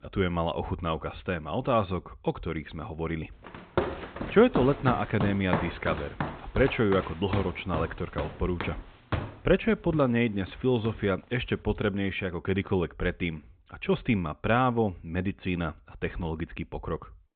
A tu je malá ochutná z téma otázok, o ktorých jsme hovorili. Čo je to letná akadémia Discover a prečo ju ako dlhoročná lektorka odporúča? Prečo je podľa nej dnes filozofia ešte potřebnější ako kedykoľvek predtým? A čo s tým má právo, medicína a technologický pokrok?